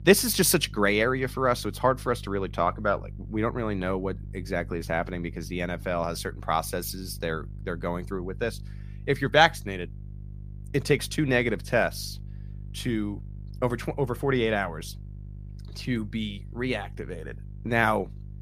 This is just such a gray area for us, so it's hard for us to really talk about like we don't really know what exactly is happening because the NFL has certain processes they're they're going through with this. If you're vaccinated, it takes two negative tests to over 20, over 48 hours to be reactivated. Now,